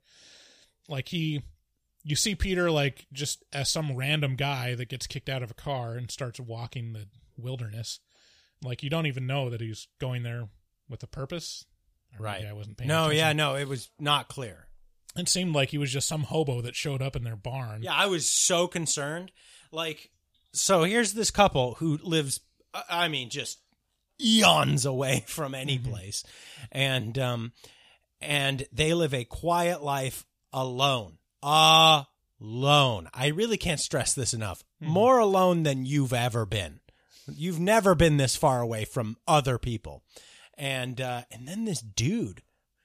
Like he, you see Peter like just as some random guy that gets kicked out of a car and starts walking the wilderness. Like you don't even know that he's going there with a purpose, right? I wasn't paying. No, attention. yeah, no, it was not clear. It seemed like he was just some hobo that showed up in their barn. Yeah, I was so concerned. Like, so here's this couple who lives i mean just yawns away from any place mm-hmm. and um and they live a quiet life alone alone i really can't stress this enough mm-hmm. more alone than you've ever been you've never been this far away from other people and uh and then this dude